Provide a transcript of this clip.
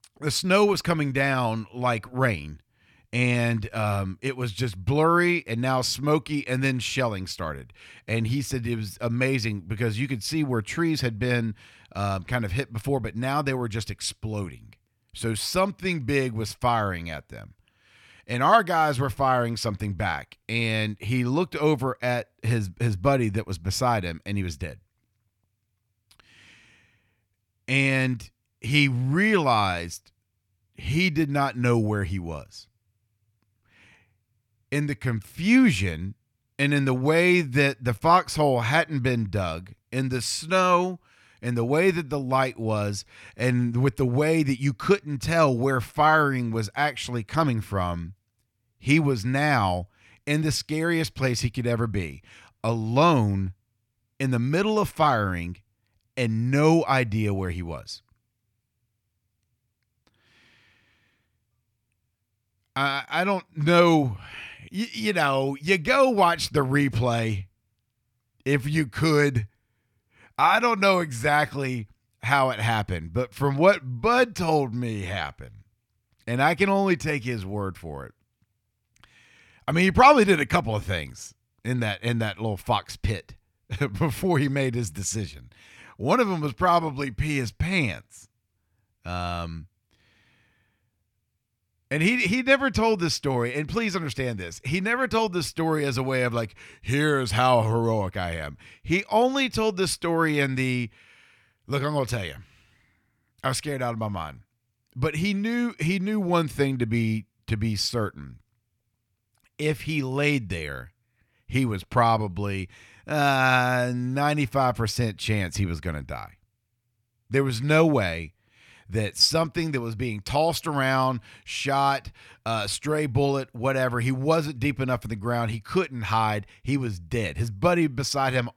the snow was coming down like rain. And um, it was just blurry, and now smoky, and then shelling started. And he said it was amazing because you could see where trees had been uh, kind of hit before, but now they were just exploding. So something big was firing at them, and our guys were firing something back. And he looked over at his his buddy that was beside him, and he was dead. And he realized he did not know where he was in the confusion and in the way that the foxhole hadn't been dug in the snow and the way that the light was and with the way that you couldn't tell where firing was actually coming from he was now in the scariest place he could ever be alone in the middle of firing and no idea where he was i, I don't know you know you go watch the replay if you could i don't know exactly how it happened but from what bud told me happened and i can only take his word for it i mean he probably did a couple of things in that in that little fox pit before he made his decision one of them was probably pee his pants um and he, he never told this story and please understand this he never told this story as a way of like here's how heroic i am he only told this story in the. look i'm gonna tell you i was scared out of my mind but he knew he knew one thing to be to be certain if he laid there he was probably a ninety five percent chance he was gonna die there was no way that something that was being tossed around shot a uh, stray bullet whatever he wasn't deep enough in the ground he couldn't hide he was dead his buddy beside him